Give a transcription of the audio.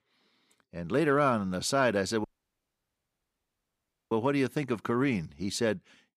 And later on, the side, I said, Well, what do you think of Corrine? He said,